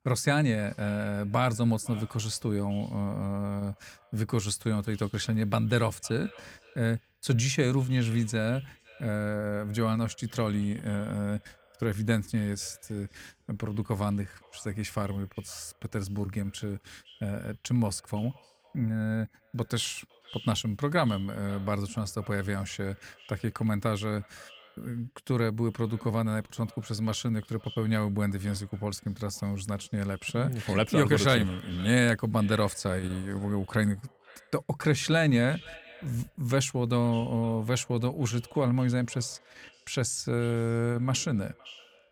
Rosjanie bardzo mocno wykorzystują wykorzystują tutaj to określenie banderowcy, co dzisiaj również widzę w działalności troli, która ewidentnie jest produkowanych przez jakieś farmy pod Petersburgiem, czy, czy Moskwą, bo też pod naszym programem bardzo często pojawiają się takie komentarze, które były produkowane na początku przez maszyny, które popełniały błędy w języku polskim. Teraz są już znacznie lepsze. lepsze I, I mnie jako banderowca, i w ogóle Ukrainy, to określenie weszło do, weszło do użytku, ale moim zdaniem, przez, przez maszyny